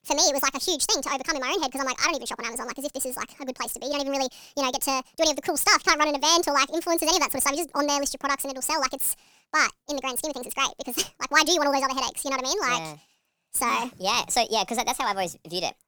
for me, it was like a huge thing to overcome in my own head because I'm like, I don't even shop on Amazon, like as if this is like a good place to be. You don't even really, you know, get to do any of the cool stuff. You can't run an event or like influencers, any of that sort of stuff. You just on there list your products and it'll sell. Like it's, but in the grand scheme of things, it's great because like, why do you want all those other headaches? You know what I mean? Like, yeah so yeah so yeah because that's how i've always viewed it